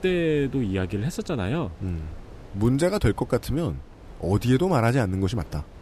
이야기를 했었잖아요. 음. 문제가 될것 같으면 어디에도 말하지 않는 것이 맞다.